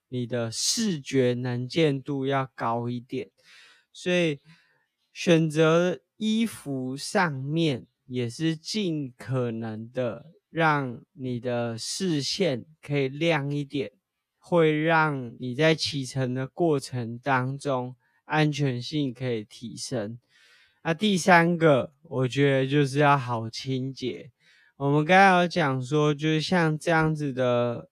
你的视觉能见度要高一点，所以选择衣服上面也是尽可能的让你的视线可以亮一点。会让你在骑乘的过程当中安全性可以提升。那、啊、第三个，我觉得就是要好清洁。我们刚才有讲说，就是像这样子的